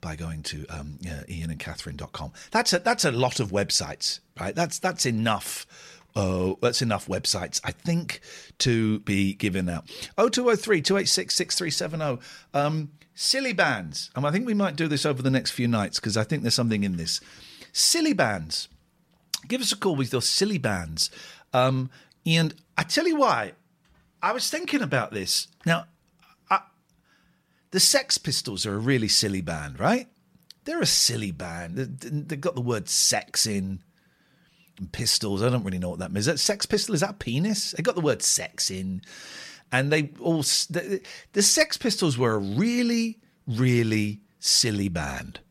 by going to um, yeah, ianandcatherine.com. That's a that's a lot of websites, right? That's that's enough. Oh, uh, that's enough websites, I think, to be given out. 203 two oh three-286-6370. Um silly bands. and um, I think we might do this over the next few nights because I think there's something in this. Silly bands. Give us a call with your silly bands. Um, Ian I tell you why. I was thinking about this. Now, I, the Sex Pistols are a really silly band, right? They're a silly band. They've they got the word sex in and pistols. I don't really know what that means. Is that sex Pistol? Is that penis? they got the word sex in. And they all, the, the Sex Pistols were a really, really silly band.